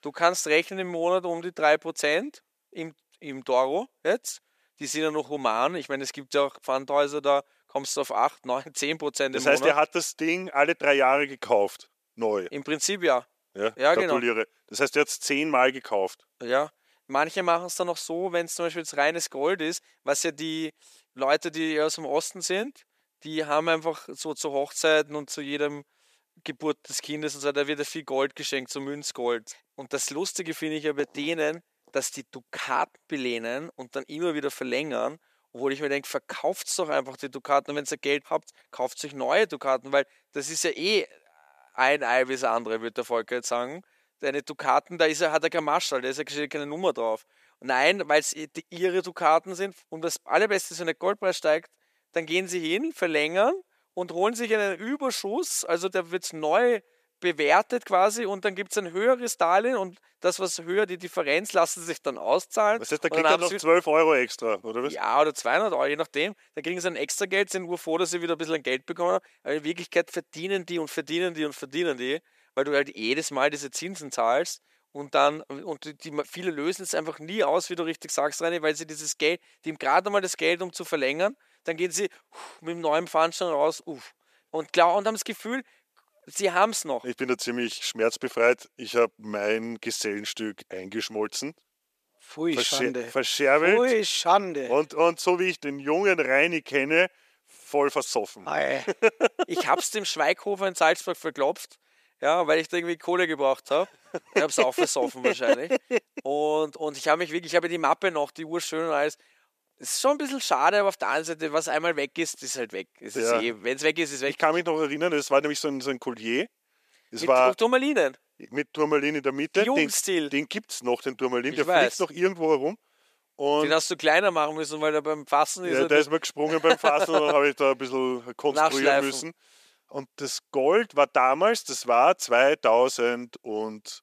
Du kannst rechnen im Monat um die drei im, Prozent im Toro jetzt. Die sind ja noch human. Ich meine, es gibt ja auch Pfandhäuser da auf 8, 9, 10 Prozent. Im das heißt, Monat. er hat das Ding alle drei Jahre gekauft. Neu. Im Prinzip ja. Ja, ja gratuliere. genau. Das heißt, er hat es zehnmal gekauft. Ja, manche machen es dann auch so, wenn es zum Beispiel jetzt reines Gold ist, was ja die Leute, die ja aus dem Osten sind, die haben einfach so zu Hochzeiten und zu jedem Geburt des Kindes und so, da wird ja viel Gold geschenkt, so Münzgold. Und das Lustige finde ich aber ja bei denen, dass die Dukaten belehnen und dann immer wieder verlängern. Obwohl ich mir denke, verkauft es doch einfach die Dukaten. Und wenn ihr ja Geld habt, kauft sich neue Dukaten. Weil das ist ja eh ein Ei wie das andere, wird der Volk jetzt sagen. Deine Dukaten, da ist ja, hat er ja kein Marshall, da ist ja keine Nummer drauf. Nein, weil es ihre Dukaten sind und das Allerbeste ist, wenn der Goldpreis steigt, dann gehen sie hin, verlängern und holen sich einen Überschuss. Also der wird es neu. Bewertet quasi und dann gibt es ein höheres Darlehen und das, was höher die Differenz, lassen sie sich dann auszahlen. Das heißt, da kriegen sie noch 12 Euro extra, oder was? Ja, oder 200 Euro, je nachdem. Da kriegen sie ein extra Geld, sind nur vor, dass sie wieder ein bisschen Geld bekommen haben. Aber in Wirklichkeit verdienen die und verdienen die und verdienen die, weil du halt jedes Mal diese Zinsen zahlst und dann, und die, viele lösen es einfach nie aus, wie du richtig sagst, René, weil sie dieses Geld, die ihm gerade mal das Geld, um zu verlängern, dann gehen sie uff, mit dem neuen Pfand schon raus, uff. Und klar, und haben das Gefühl, Sie haben es noch. Ich bin da ziemlich schmerzbefreit. Ich habe mein Gesellenstück eingeschmolzen. Fui versche- Schande. Verscherbelt Fui, Schande. Und, und so wie ich den Jungen Reini kenne, voll versoffen. Heu. Ich habe es dem Schweighofer in Salzburg verklopft. Ja, weil ich da irgendwie Kohle gebraucht habe. Ich habe es auch versoffen wahrscheinlich. Und, und ich habe mich wirklich, ich habe die Mappe noch, die Uhr schön und alles. Es ist schon ein bisschen schade, aber auf der anderen Seite, was einmal weg ist, ist halt weg. Wenn es ja. ist eben, wenn's weg ist, ist weg. Ich kann mich noch erinnern, es war nämlich so ein, so ein Collier. Es mit war Mit Turmaline in der Mitte. Den, den gibt es noch, den Turmalinen. Der weiß. fliegt noch irgendwo herum. Den hast du kleiner machen müssen, weil der beim Fassen ja, ist. Oder? Der ist mal gesprungen beim Fassen und habe ich da ein bisschen konstruieren müssen. Und das Gold war damals, das war